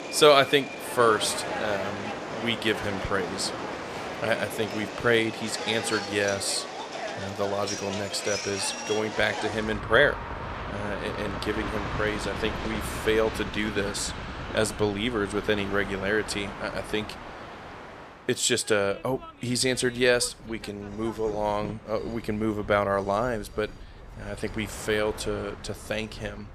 So I think first um, we give Him praise. I think we've prayed. He's answered yes. Uh, the logical next step is going back to him in prayer uh, and giving him praise. I think we fail to do this as believers with any regularity. I think it's just a oh, he's answered yes. We can move along. Uh, we can move about our lives. But I think we fail to to thank him